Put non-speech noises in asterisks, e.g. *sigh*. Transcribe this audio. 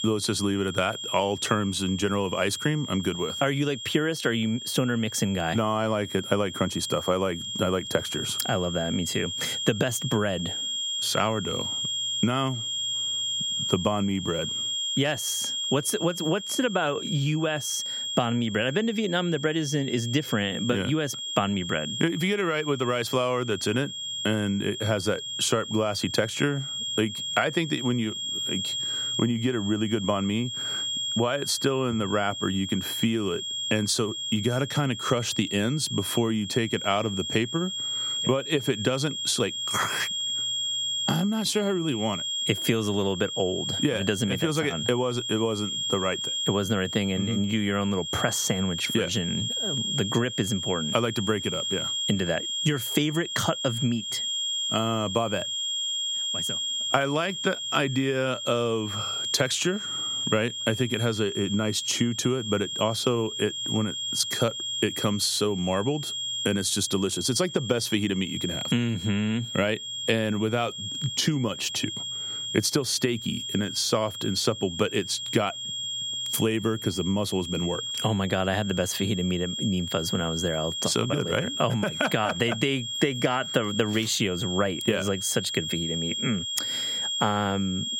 let's just leave it at that. All terms in general of ice cream, I'm good with. Are you like purist? Or are you sonar mixing guy? No, I like it. I like crunchy stuff. I like I like textures. I love that. Me too. The best bread, sourdough. No, the banh mi bread. Yes. What's what's what's it about U.S. banh mi bread? I've been to Vietnam. The bread isn't is different, but yeah. U.S. banh mi bread. If you get it right with the rice flour that's in it, and it has that sharp glassy texture, like I think that when you like when you get a really good bon mi, why it's still in the wrapper, you can feel it. And so you got to kind of crush the ends before you take it out of the paper. Yeah. But if it doesn't, it's like, *laughs* I'm not sure I really want it. It feels a little bit old. Yeah. It doesn't make it fun. Like it, it, it wasn't the right thing. It wasn't the right thing. And, mm-hmm. and you, your own little press sandwich version, yeah. the grip is important. I like to break it up yeah. into that. Your favorite cut of meat? Uh, Bavette. Why so? I like the idea of texture, right? I think it has a, a nice chew to it, but it also it when it's cut, it comes so marbled and it's just delicious. It's like the best fajita meat you can have, mm-hmm. right? And without too much too, it's still steaky and it's soft and supple, but it's got. Flavor because the muscle has been worked. Oh my God. I had the best fajita meat at Nimfas when I was there. I'll talk so about good, it later. Right? *laughs* Oh my God. They they they got the the ratios right. Yeah. It was like such good fajita meat. Mm. Um